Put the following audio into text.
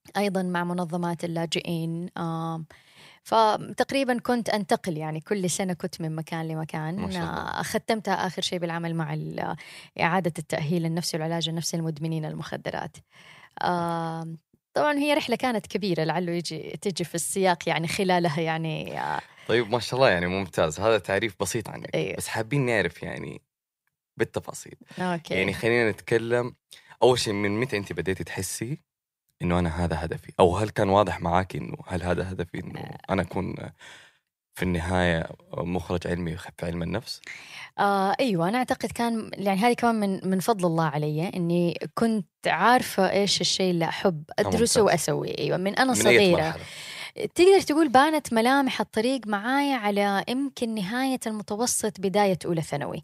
ايضا مع منظمات اللاجئين فتقريبا كنت انتقل يعني كل سنه كنت من مكان لمكان انا اخر شيء بالعمل مع اعاده التاهيل النفسي والعلاج النفسي للمدمنين المخدرات آه طبعا هي رحله كانت كبيره لعله يجي تجي في السياق يعني خلالها يعني آه طيب ما شاء الله يعني ممتاز هذا تعريف بسيط عنك ايه. بس حابين نعرف يعني بالتفاصيل اوكي. يعني خلينا نتكلم اول شيء من متى انت بديتي تحسي انه انا هذا هدفي او هل كان واضح معاك انه هل هذا هدفي انه انا اكون في النهايه مخرج علمي في علم النفس آه ايوه انا اعتقد كان يعني هذه كمان من من فضل الله علي اني كنت عارفه ايش الشيء اللي احب ادرسه واسويه ايوه من انا صغيره من أي تقدر تقول بانت ملامح الطريق معي على يمكن نهاية المتوسط بداية أولى ثانوي